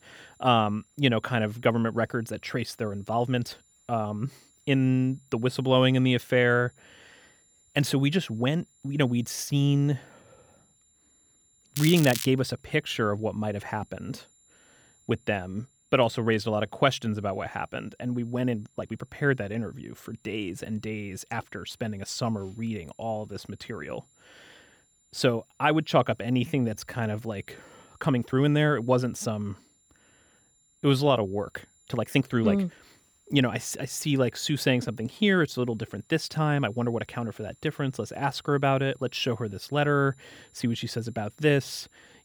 um, you know kind of government records that trace their involvement um, in the whistleblowing in the affair and so we just went you know we'd seen reading that gave us a picture of what might have happened with them, but also raised a lot of questions about what happened. And we went in, like, we prepared that interview for days and days after spending a summer reading all this material. So I would chalk up anything that's kind of like coming through in there. It wasn't some, it was a lot of work to like think through, mm-hmm. like, you know, I, I see like Sue saying something here. It's a little different this time. I wonder what accounted for that difference. Let's ask her about it. Let's show her this letter, see what she says about this.